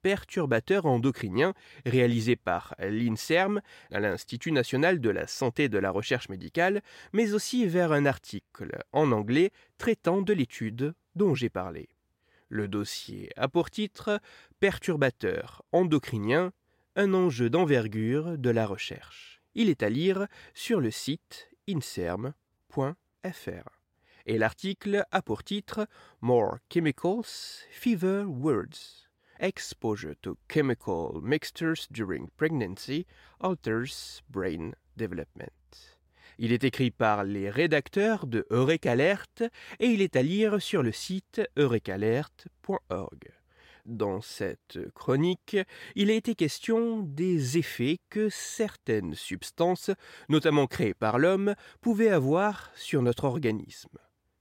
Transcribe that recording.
perturbateurs endocriniens réalisé par l'INSERM, à l'Institut national de la santé de la recherche médicale, mais aussi vers un article en anglais traitant de l'étude dont j'ai parlé. Le dossier a pour titre Perturbateurs endocriniens, un enjeu d'envergure de la recherche. Il est à lire sur le site inserm.fr. Et l'article a pour titre More Chemicals Fever Words Exposure to Chemical Mixtures During Pregnancy Alters Brain Development. Il est écrit par les rédacteurs de EurekaLert et il est à lire sur le site eurekaLert.org. Dans cette chronique, il a été question des effets que certaines substances, notamment créées par l'homme, pouvaient avoir sur notre organisme.